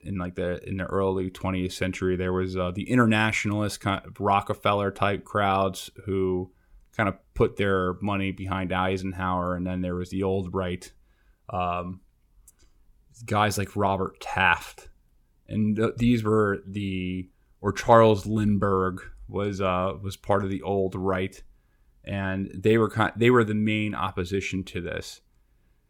in like the in the early 20th century. There was uh, the internationalist kind of Rockefeller-type crowds who kind of put their money behind Eisenhower, and then there was the old right um, guys like Robert Taft, and th- these were the or Charles Lindbergh was, uh, was part of the old right. And they were they were the main opposition to this.